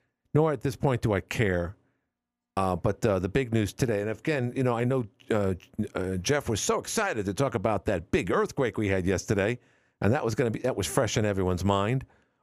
nor at this point do I care. Uh, but uh, the big news today, and again, you know, I know uh, uh, Jeff was so excited to talk about that big earthquake we had yesterday, and that was going to be that was fresh in everyone's mind.